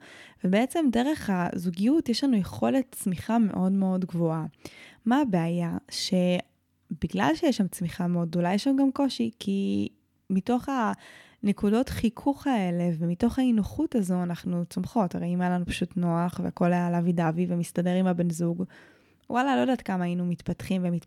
ובעצם דרך הזוגיות יש לנו יכולת צמיחה מאוד מאוד גבוהה. מה הבעיה? שבגלל שיש שם צמיחה מאוד גדולה, יש שם גם קושי, כי מתוך הנקודות חיכוך האלה ומתוך האי הזו, אנחנו צומחות. הרי אם היה לנו פשוט נוח והכל היה לאבי דבי ומסתדר עם הבן זוג, וואלה, לא יודעת כמה היינו מתפתחים